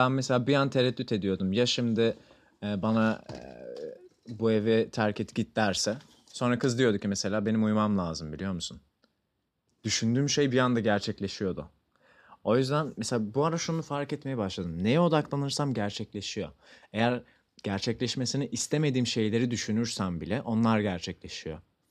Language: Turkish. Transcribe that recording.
mesela bir an tereddüt ediyordum. Ya şimdi e, bana e, bu evi terk et git derse Sonra kız diyordu ki mesela benim uyumam lazım biliyor musun? Düşündüğüm şey bir anda gerçekleşiyordu. O yüzden mesela bu ara şunu fark etmeye başladım. Neye odaklanırsam gerçekleşiyor. Eğer gerçekleşmesini istemediğim şeyleri düşünürsem bile onlar gerçekleşiyor.